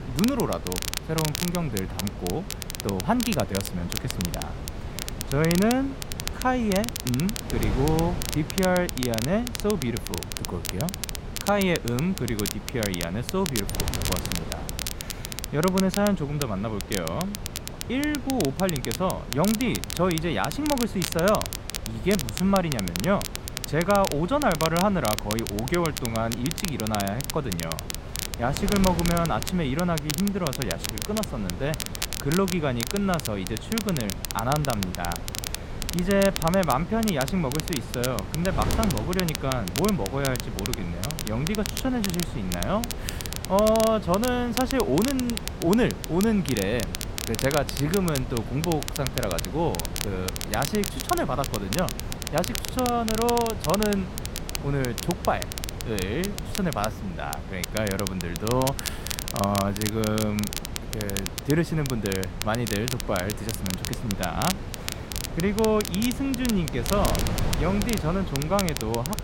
눈으로라도 새로운 풍경들 담고 또 환기가 되었으면 좋겠습니다. 저희는 카이의 음 그리고 DPR 이안의 So Beautiful 듣고 올게요. 카이의 음 그리고 DPR 이안의 So Beautiful 듣고 왔습니다. 여러분의 사연 조금 더 만나볼게요. 1958님께서 영디 저 이제 야식 먹을 수 있어요. 이게 무슨 말이냐면요. 제가 오전 알바를 하느라 거의 5개월 동안 일찍 일어나야 했거든요. 야식을 먹으면 아침에 일어나기 힘들어서 야식을 끊었었는데, 근로기간이 끝나서 이제 출근을 안 한답니다. 이제 밤에 마 편히 야식 먹을 수 있어요. 근데 막상 먹으려니까 뭘 먹어야 할지 모르겠네요. 영디가 추천해 주실 수 있나요? 어, 저는 사실 오는, 오늘, 오는 길에, 그 제가 지금은 또 공복 상태라가지고, 그 야식 추천을 받았거든요. 야식 추천으로 저는 오늘 족발. 을 추천을 받았습니다 그러니까 여러분들도 어 지금 그 들으시는 분들 많이들 족발 드셨으면 좋겠습니다 그리고 이승준 님께서 영디 저는 종강에도